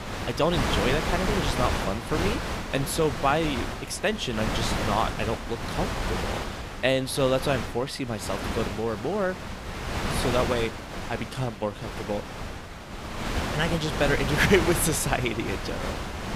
i don't enjoy that kind of thing it's just not fun for me and so by extension i'm just not i don't look comfortable and so that's why i'm forcing myself to go to more and more so that way i become more comfortable and i can just better integrate with society in general